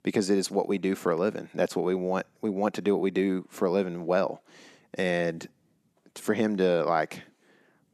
because it is what we do for a living. That's what we want. We want to do what we do for a living well, and for him to like